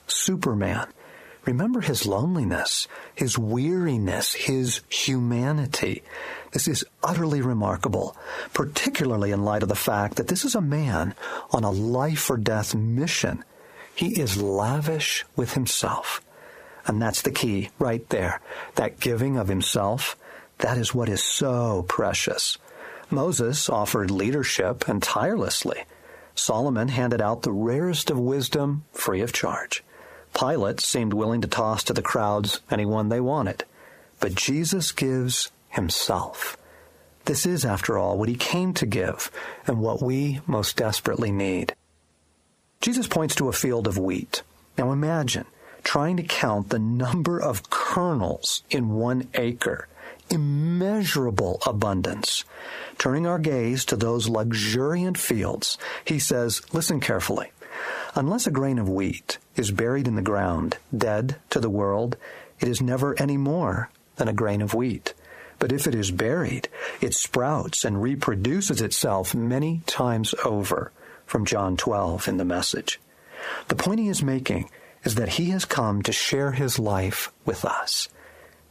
Superman. Remember his loneliness. His weariness, his humanity. This is utterly remarkable, particularly in light of the fact that this is a man on a life or death mission. He is lavish with himself. And that's the key right there. That giving of himself, that is what is so precious. Moses offered leadership and tirelessly. Solomon handed out the rarest of wisdom free of charge. Pilate seemed willing to toss to the crowds anyone they wanted. But Jesus gives Himself. This is, after all, what He came to give and what we most desperately need. Jesus points to a field of wheat. Now imagine trying to count the number of kernels in one acre immeasurable abundance. Turning our gaze to those luxuriant fields, He says, Listen carefully. Unless a grain of wheat is buried in the ground, dead to the world. It is never any more than a grain of wheat. But if it is buried, it sprouts and reproduces itself many times over, from John 12 in the message. The point he is making is that he has come to share his life with us.